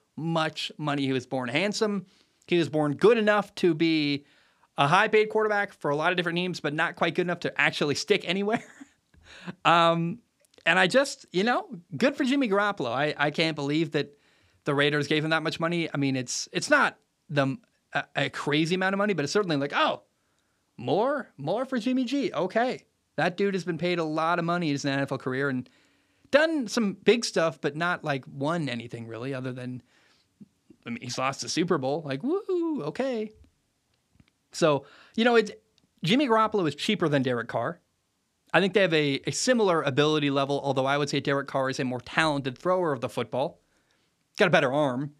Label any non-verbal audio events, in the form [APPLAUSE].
much money he was born handsome he was born good enough to be a high paid quarterback for a lot of different teams but not quite good enough to actually stick anywhere [LAUGHS] Um... And I just, you know, good for Jimmy Garoppolo. I, I can't believe that the Raiders gave him that much money. I mean, it's, it's not the, a, a crazy amount of money, but it's certainly like, oh, more, more for Jimmy G. Okay. That dude has been paid a lot of money in his NFL career and done some big stuff, but not like won anything really, other than, I mean, he's lost the Super Bowl. Like, woo, okay. So, you know, it's, Jimmy Garoppolo is cheaper than Derek Carr. I think they have a, a similar ability level, although I would say Derek Carr is a more talented thrower of the football. Got a better arm.